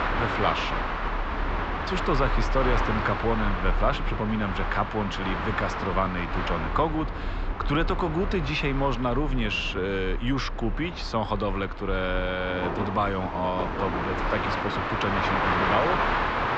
we flaszy. Cóż to za historia z tym kapłonem we flaszy? Przypominam, że kapłon, czyli wykastrowany i tuczony kogut. Które to koguty dzisiaj można również y, już kupić. Są hodowle, które to dbają o to, by w taki sposób tuczenie się odbywało.